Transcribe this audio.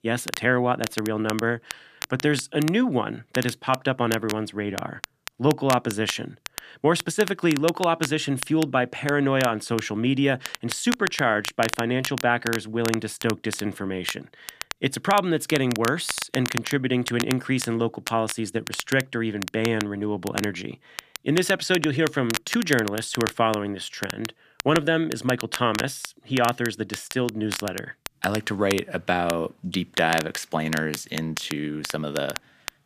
Yes, a terawatt, that's a real number. But there's a new one that has popped up on everyone's radar local opposition. More specifically, local opposition fueled by paranoia on social media and supercharged by financial backers willing to stoke disinformation. It's a problem that's getting worse and contributing to an increase in local policies that restrict or even ban renewable energy. In this episode, you'll hear from two journalists who are following this trend one of them is michael thomas he authors the distilled newsletter i like to write about deep dive explainers into some of the